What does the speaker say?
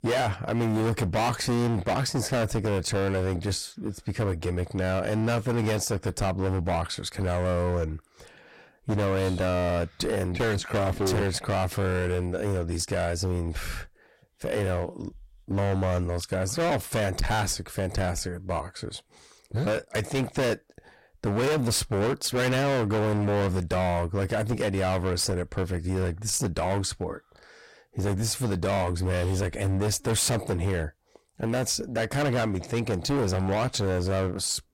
yeah i mean you look at boxing boxing's kind of taking a turn i think just it's become a gimmick now and nothing against like the top level boxers canelo and you know and uh and terrence crawford terrence crawford and you know these guys i mean pff, you know Loma and those guys—they're all fantastic, fantastic boxers. Yeah. But I think that the way of the sports right now are going more of the dog. Like I think Eddie Alvarez said it perfect. He's like, "This is a dog sport." He's like, "This is for the dogs, man." He's like, "And this, there's something here." And that's that kind of got me thinking too. As I'm watching, as I was